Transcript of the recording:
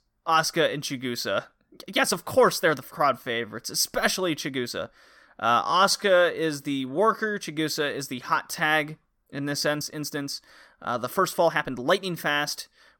Asuka and Chigusa. C- yes, of course they're the crowd favorites, especially Chigusa. Uh, Asuka is the worker, Chigusa is the hot tag, in this en- instance. Uh, the first fall happened lightning fast